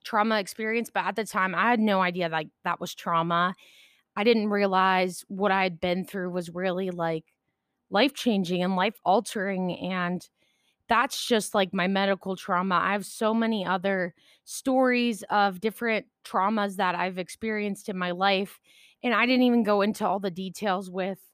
trauma experience but at the time i had no idea that, like that was trauma I didn't realize what I had been through was really like life changing and life altering. And that's just like my medical trauma. I have so many other stories of different traumas that I've experienced in my life. And I didn't even go into all the details with